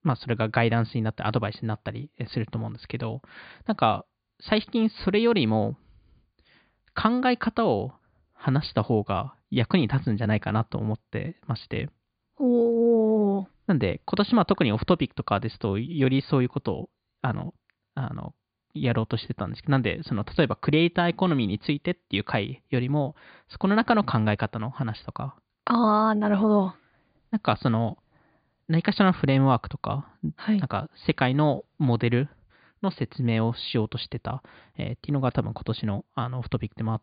まあ、それがガイダンスになってアドバイスになったりすると思うんですけどなんか最近それよりも考え方を話した方が役に立つんじゃないかなと思ってましておおなんで今年特にオフトピックとかですとよりそういうことをあのあのやろうとしてたんですけどなんでその例えばクリエイターエコノミーについてっていう回よりもそこの中の考え方の話とかああなるほどなんかその何かしらのフレームワークとか、はい、なんか世界のモデルの説明をしようとしてた、えー、っていうのが多分今年の,あのオフトピックでもあ